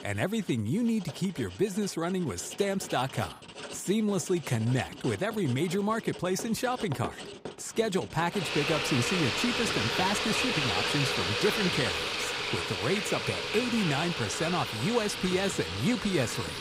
and everything you need to keep your business running with Stamps.com seamlessly connect with every major marketplace and shopping cart. Schedule package pickups and see your cheapest and fastest shipping options from different carriers with rates up to 89% off USPS and UPS